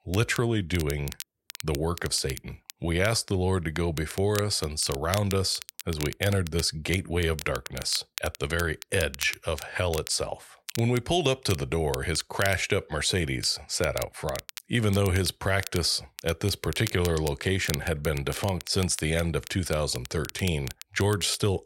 literally doing the work of Satan. We asked the Lord to go before us and surround us as we entered this gateway of darkness at the very edge of hell itself. When we pulled up to the door, his crashed up Mercedes sat out front. Even though his practice at this particular location had been defunct since the end of 2013, George still